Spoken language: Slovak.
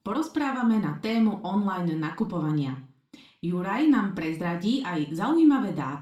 porozprávame na tému online nakupovania. Juraj nám prezradí aj zaujímavé